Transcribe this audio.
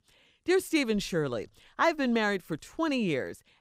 dear Stephen Shirley I've been married for 20 years